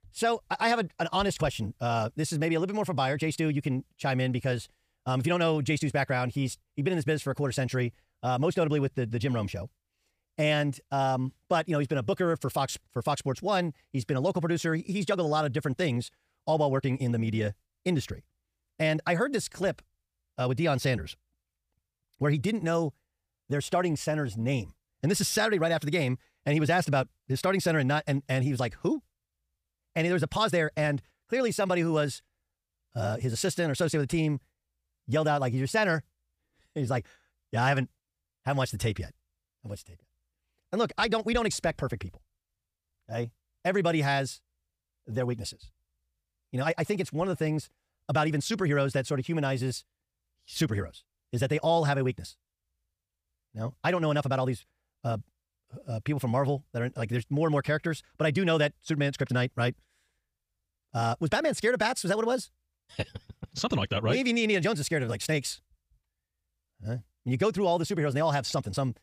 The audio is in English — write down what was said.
So I have a, an honest question. Uh, this is maybe a little bit more for buyer Jay Stu. You can chime in because um, if you don't know Jay Stu's background, he's he's been in this business for a quarter century, uh, most notably with the the Jim Rome show, and um, but you know he's been a booker for Fox for Fox Sports One. He's been a local producer. He's juggled a lot of different things, all while working in the media industry. And I heard this clip uh, with Dion Sanders, where he didn't know their starting center's name, and this is Saturday right after the game, and he was asked about his starting center and not, and, and he was like who? And there was a pause there, and clearly somebody who was uh, his assistant or associated with the team yelled out like he's your center. And he's like yeah i haven't have watched the tape yet i haven't watched the tape yet and look i don't we don't expect perfect people okay everybody has their weaknesses you know i i think it's one of the things about even superheroes that sort of humanizes superheroes is that they all have a weakness now i don't know enough about all these uh uh, people from Marvel that are in, like, there's more and more characters. But I do know that Superman, it's kryptonite, right? Uh, was Batman scared of bats? Was that what it was? something like that, right? Maybe well, ne- Neon Jones is scared of like snakes. When huh? I mean, you go through all the superheroes and they all have something, some,